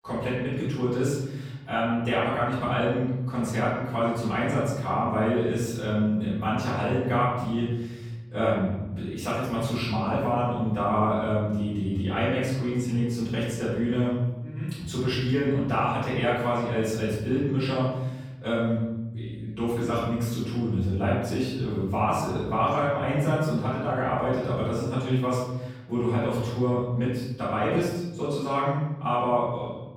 komplett mitgetourt ist, ähm, der aber gar nicht bei allen Konzerten quasi zum Einsatz kam, weil es ähm, manche Hallen gab, die, ähm, ich sag jetzt mal, zu schmal waren, um da ähm, die, die, die IMAX-Screens links und rechts der Bühne mhm. zu bespielen. Und da hatte er quasi als, als Bildmischer ähm, doof gesagt nichts zu tun. Also in Leipzig war's, war er im Einsatz und hatte da gearbeitet, aber das ist natürlich was, wo du halt auf Tour mit dabei bist sozusagen. Aber